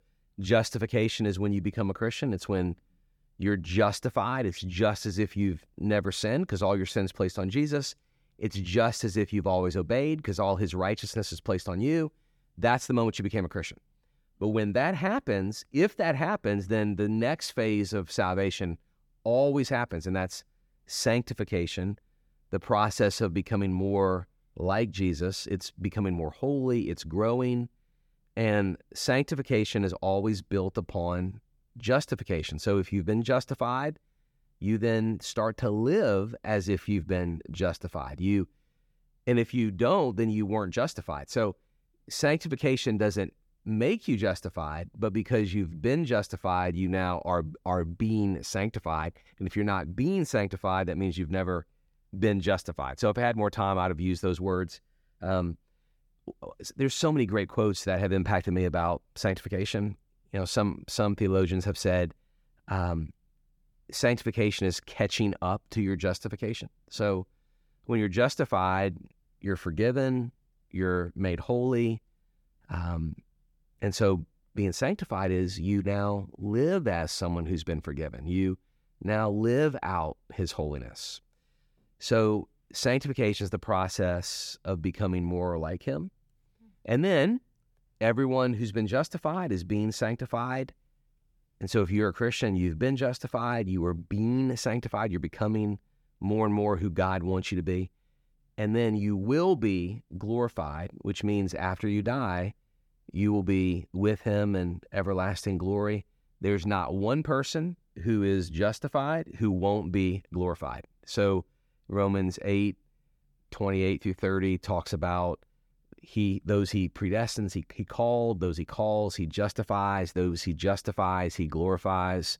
justification is when you become a Christian, it's when you're justified. It's just as if you've never sinned because all your sins placed on Jesus. It's just as if you've always obeyed because all his righteousness is placed on you. That's the moment you became a Christian. But when that happens, if that happens then the next phase of salvation always happens and that's sanctification, the process of becoming more like Jesus, it's becoming more holy, it's growing and sanctification is always built upon justification. So if you've been justified, you then start to live as if you've been justified. You. And if you don't, then you weren't justified. So sanctification doesn't Make you justified, but because you've been justified, you now are are being sanctified, and if you're not being sanctified, that means you've never been justified. so if I' had more time, I'd have used those words um there's so many great quotes that have impacted me about sanctification you know some some theologians have said um sanctification is catching up to your justification, so when you're justified, you're forgiven, you're made holy um and so, being sanctified is you now live as someone who's been forgiven. You now live out his holiness. So, sanctification is the process of becoming more like him. And then, everyone who's been justified is being sanctified. And so, if you're a Christian, you've been justified. You are being sanctified. You're becoming more and more who God wants you to be. And then, you will be glorified, which means after you die, you will be with him in everlasting glory. There's not one person who is justified who won't be glorified. So Romans 8:28 through30 talks about he, those he predestines, he, he called, those he calls, he justifies, those he justifies, he glorifies,